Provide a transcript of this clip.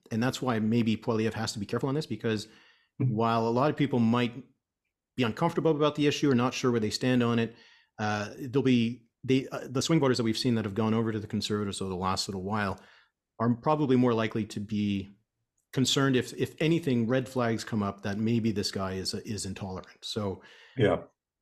and that's why maybe poiliev has to be careful on this because while a lot of people might be uncomfortable about the issue or not sure where they stand on it, uh, they'll be the, uh, the swing voters that we've seen that have gone over to the conservatives over the last little while are probably more likely to be concerned if if anything red flags come up that maybe this guy is is intolerant. So yeah.